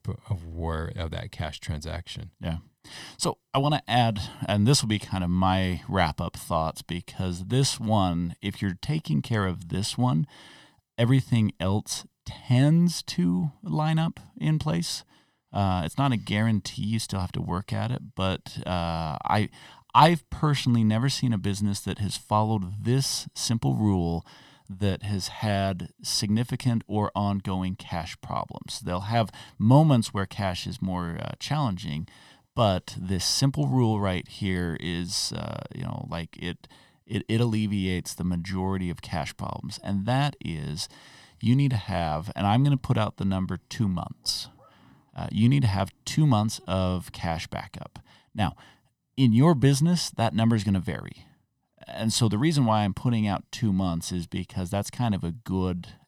of, war of that cash transaction? Yeah. So I want to add, and this will be kind of my wrap up thoughts, because this one, if you're taking care of this one, everything else tends to line up in place. Uh, it's not a guarantee you still have to work at it, but uh, I, I've personally never seen a business that has followed this simple rule that has had significant or ongoing cash problems. They'll have moments where cash is more uh, challenging, but this simple rule right here is, uh, you know, like it, it, it alleviates the majority of cash problems. And that is you need to have, and I'm going to put out the number two months. Uh, you need to have two months of cash backup. Now, in your business, that number is going to vary. And so the reason why I'm putting out two months is because that's kind of a good